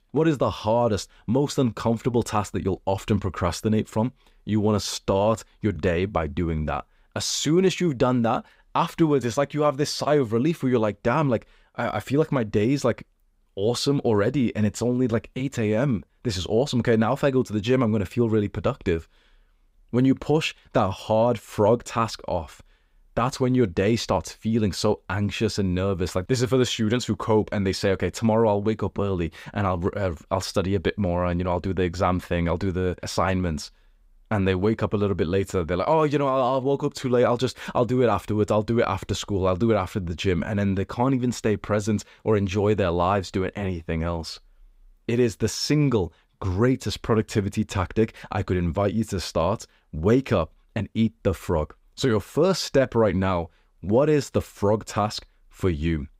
what is the hardest most uncomfortable task that you'll often procrastinate from you want to start your day by doing that as soon as you've done that afterwards it's like you have this sigh of relief where you're like damn like i, I feel like my day is like awesome already and it's only like 8am this is awesome okay now if i go to the gym i'm going to feel really productive when you push that hard frog task off that's when your day starts feeling so anxious and nervous. Like this is for the students who cope, and they say, okay, tomorrow I'll wake up early and I'll uh, I'll study a bit more, and you know I'll do the exam thing, I'll do the assignments. And they wake up a little bit later. They're like, oh, you know, I will woke up too late. I'll just I'll do it afterwards. I'll do it after school. I'll do it after the gym. And then they can't even stay present or enjoy their lives doing anything else. It is the single greatest productivity tactic I could invite you to start. Wake up and eat the frog. So, your first step right now, what is the frog task for you?